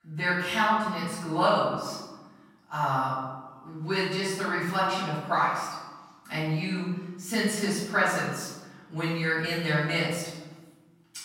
their countenance glows uh, with just the reflection of Christ. and you sense His presence when you're in their midst.